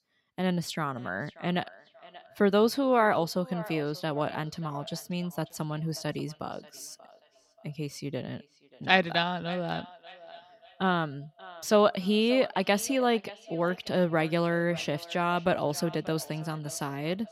and an astronomer and for those who are also confused at what entomologist means that's someone who studies bugs in case you didn't. Know I did that. not know that. Um, so he I guess he like worked a regular shift job but also did those things on the side.